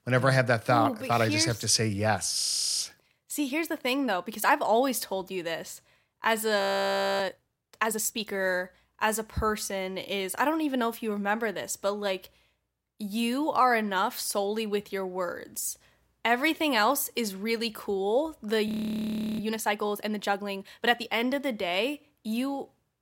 whenever I have that thought, I thought, I just have to say yes. See, here's the thing, though, because I've always told you this as a as a speaker, as a person. Is I don't even know if you remember this, but like. You are enough solely with your words. Everything else is really cool—the unicycles and the juggling. But at the end of the day, you